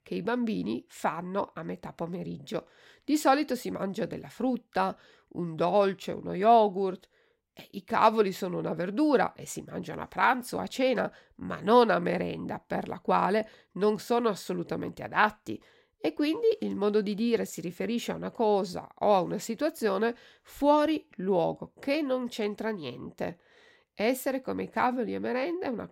che i bambini fanno a metà pomeriggio. Di solito si mangia della frutta, un dolce, uno yogurt. E I cavoli sono una verdura e si mangiano a pranzo, o a cena, ma non a merenda, per la quale non sono assolutamente adatti. E quindi il modo di dire si riferisce a una cosa o a una situazione fuori luogo, che non c'entra niente. Essere come i cavoli a merenda è una